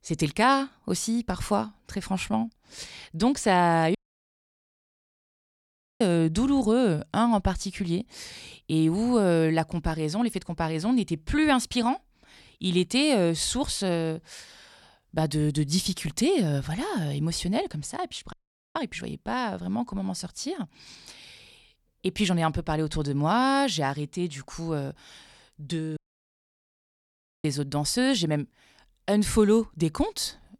C'était le cas aussi, parfois, très franchement. Donc, ça a eu euh, douloureux, un hein, en particulier, et où euh, la comparaison, l'effet de comparaison, n'était plus inspirant. Il était euh, source euh, bah de, de difficultés, euh, voilà, émotionnelles, comme ça. Et puis, je brassais noir, et puis je voyais pas vraiment comment m'en sortir. Et puis, j'en ai un peu parlé autour de moi. J'ai arrêté, du coup... Euh, de des autres danseuses. J'ai même un des comptes.